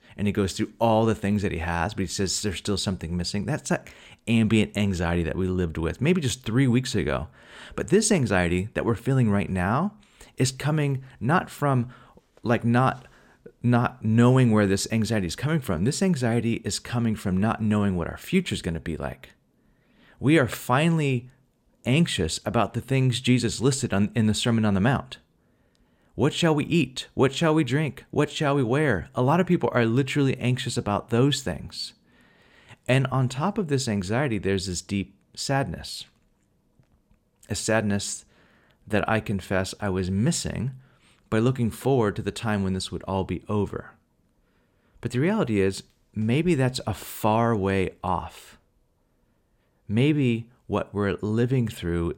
And he goes through all the things that he has, but he says there's still something missing. That's that ambient anxiety that we lived with, maybe just three weeks ago. But this anxiety that we're feeling right now is coming not from like not, not knowing where this anxiety is coming from. This anxiety is coming from not knowing what our future is going to be like. We are finally anxious about the things Jesus listed on in the Sermon on the Mount. What shall we eat? What shall we drink? What shall we wear? A lot of people are literally anxious about those things. And on top of this anxiety, there's this deep sadness. A sadness that I confess I was missing by looking forward to the time when this would all be over. But the reality is, maybe that's a far way off. Maybe what we're living through